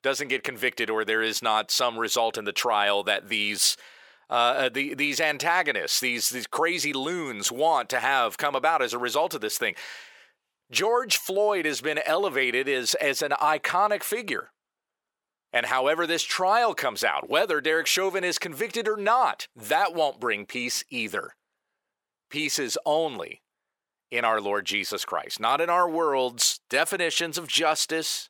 doesn't get convicted or there is not some result in the trial that these uh, the, these antagonists, these these crazy loons want to have come about as a result of this thing. George Floyd has been elevated as as an iconic figure. and however this trial comes out, whether Derek Chauvin is convicted or not, that won't bring peace either. Peace is only in our Lord Jesus Christ, not in our world's definitions of justice.